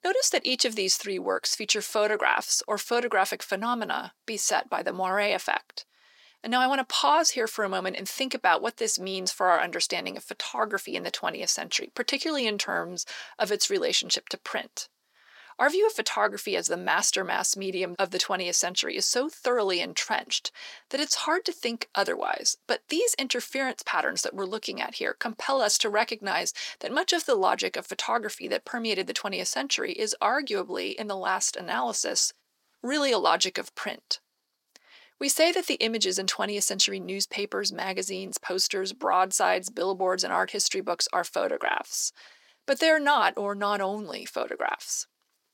Notice that each of these three works feature photographs or photographic phenomena beset by the moire effect. And now I want to pause here for a moment and think about what this means for our understanding of photography in the 20th century, particularly in terms of its relationship to print. Our view of photography as the master mass medium of the 20th century is so thoroughly entrenched that it's hard to think otherwise. But these interference patterns that we're looking at here compel us to recognize that much of the logic of photography that permeated the 20th century is arguably, in the last analysis, really a logic of print. We say that the images in 20th century newspapers, magazines, posters, broadsides, billboards, and art history books are photographs. But they're not or not only photographs.